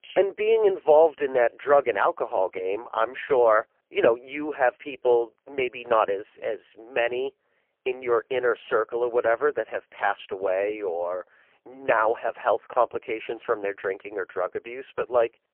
And being involved in that drug and alcohol game, I'm sure, you know, you have people maybe not as as many in your inner circle or whatever that have passed away or now have health complications from their drinking or drug abuse, but like,